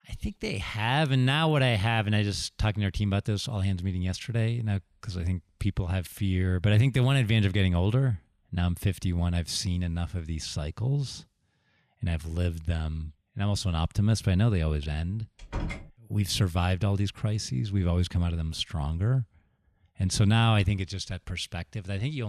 I think they have. And now, what I have, and I just talking to our team about this all hands meeting yesterday, you know, because I think people have fear. But I think the one advantage of getting older now I'm 51, I've seen enough of these cycles. And I've lived them. And I'm also an optimist, but I know they always end. We've survived all these crises. We've always come out of them stronger. And so now I think it's just that perspective that I think you